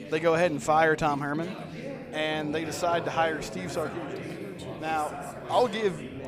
they go ahead and fire tom herman and they decide to hire Steve Sarkeesian. Now, I'll give